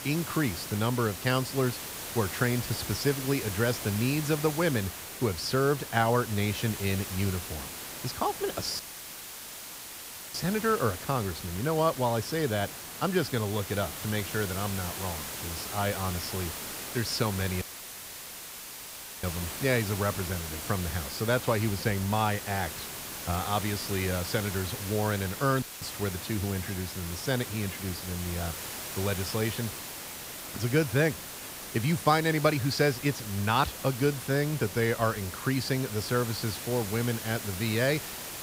increase the number of counselors who are trained to specifically address the needs of the women who have served our nation in uniform. Is Kaufman a senator or a congressman? You know what? While I say that, I'm just going to look it up to make sure that I'm not wrong because I honestly. There's so many of them. Yeah, he's a representative from the House, so that's why he was saying my act. Uh, obviously, uh, Senators Warren and Ernst were the two who introduced it in the Senate. He introduced it in the uh, the legislation. It's a good thing. If you find anybody who says it's not a good thing that they are increasing the services for women at the VA,